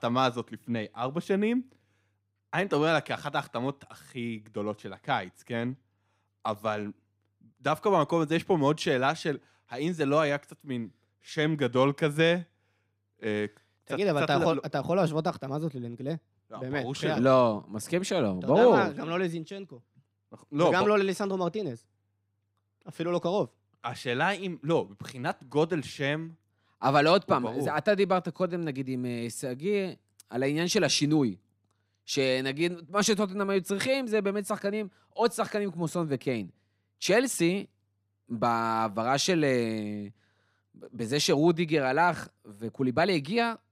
הזאת לפני ארבע שנים, אתה אומר לה כאחת ההחתמות הכי גדולות של הקיץ, כן? אבל דווקא במקום הזה יש פה מאוד שאלה של האם זה לא היה קצת מין שם גדול כזה? תגיד, קצת, אבל קצת אתה, יכול, ל... אתה יכול להשוות את ההחתמה הזאת ללנגלה? באמת, כן. של... לא, מסכים שלא, ברור. אתה יודע מה, גם לא לזינצ'נקו. לא, גם בר... לא לליסנדרו מרטינס. אפילו לא קרוב. השאלה אם... לא, מבחינת גודל שם... אבל עוד פעם, זה, אתה דיברת קודם, נגיד, עם uh, סגי, על העניין של השינוי. שנגיד, מה שטוטנאם היו צריכים, זה באמת שחקנים, עוד שחקנים כמו סון וקיין. צ'לסי, בהעברה של... Uh, בזה שרודיגר הלך, וקוליבאלי הגיע,